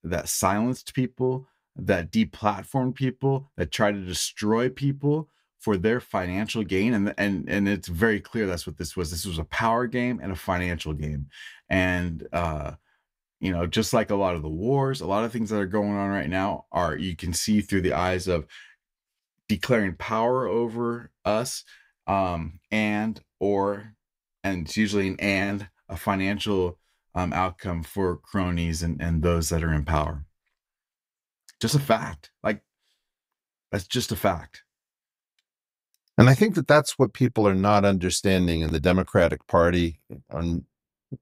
that silenced people, that deplatformed people, that tried to destroy people. For their financial gain, and and and it's very clear that's what this was. This was a power game and a financial game, and uh, you know, just like a lot of the wars, a lot of things that are going on right now are you can see through the eyes of declaring power over us, um, and or, and it's usually an and a financial um, outcome for cronies and and those that are in power. Just a fact, like that's just a fact. And I think that that's what people are not understanding in the Democratic Party. Are...